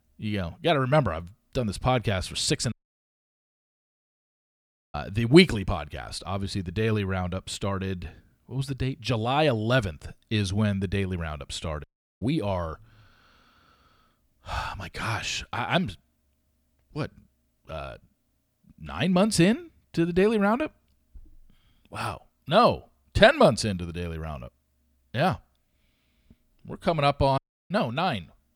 You know, got to remember, I've done this podcast for six and the weekly podcast, obviously, the daily roundup started what was the date? july 11th is when the daily roundup started. we are. oh my gosh. i'm what? Uh, nine months in to the daily roundup. wow. no. ten months into the daily roundup. yeah. we're coming up on uh, no nine.